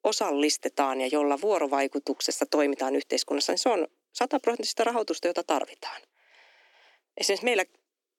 osallistetaan ja jolla vuorovaikutuksessa toimitaan yhteiskunnassa, niin se on 100 prosenttista rahoitusta, jota tarvitaan. Esimerkiksi meillä